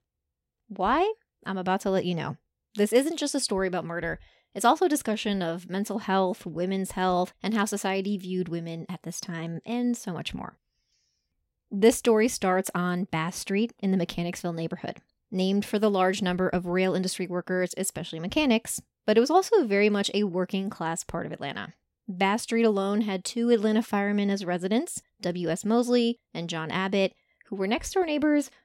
Why? I'm about to let you know. This isn't just a story about murder, it's also a discussion of mental health, women's health, and how society viewed women at this time, and so much more. This story starts on Bass Street in the Mechanicsville neighborhood, named for the large number of rail industry workers, especially mechanics, but it was also very much a working class part of Atlanta. Bass Street alone had two Atlanta firemen as residents, W.S. Mosley and John Abbott, who were next door neighbors